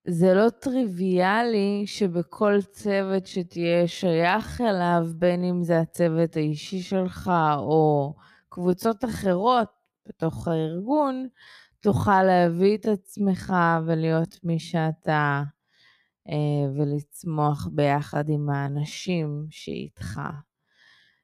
זה לא טריוויאלי שבכל צוות שתהיה שייך אליו, בין אם זה הצוות האישי שלך או קבוצות אחרות בתוך הארגון, תוכל להביא את עצמך ולהיות מי שאתה, ולצמוח ביחד עם האנשים שאיתך.